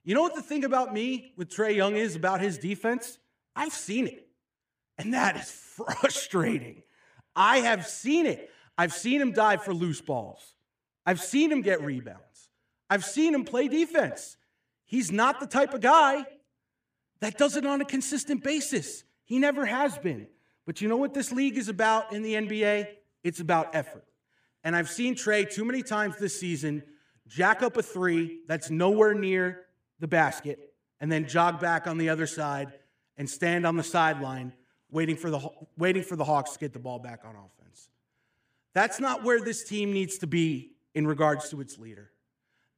You know what the thing about me with Trey Young is about his defense? I've seen it. And that is frustrating. I have seen it. I've seen him dive for loose balls. I've seen him get rebounds. I've seen him play defense. He's not the type of guy that does it on a consistent basis. He never has been. But you know what this league is about in the NBA? It's about effort. And I've seen Trey too many times this season jack up a three that's nowhere near the basket and then jog back on the other side and stand on the sideline. Waiting for, the, waiting for the Hawks to get the ball back on offense. That's not where this team needs to be in regards to its leader.